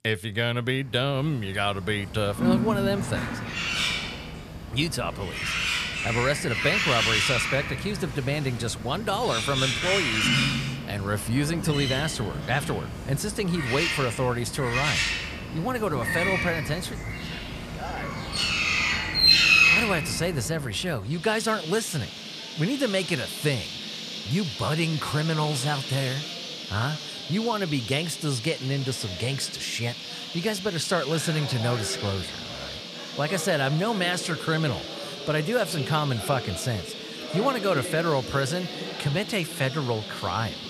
if you're gonna be dumb you gotta be tough you know, one of them things utah police have arrested a bank robbery suspect accused of demanding just $1 from employees and refusing to leave afterward insisting he'd wait for authorities to arrive you want to go to a federal penitentiary oh my god why do i have to say this every show you guys aren't listening we need to make it a thing you budding criminals out there huh you want to be gangsters getting into some gangster shit you guys better start listening to no disclosure all right like I said, I'm no master criminal, but I do have some common fucking sense. If you want to go to federal prison, commit a federal crime.